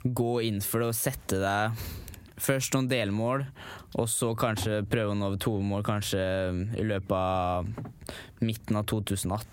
gå inn for det å sette deg først noen delmål og så kanskje prøve å nå et hovedmål kanskje i løpet av midten av